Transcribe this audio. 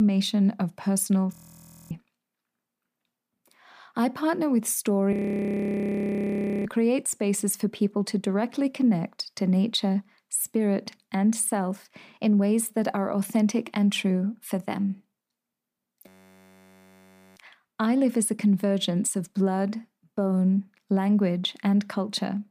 of personal I partner with story, create spaces for people to directly connect to nature, spirit, and self in ways that are authentic and true for them. I live as a convergence of blood, bone, language, and culture.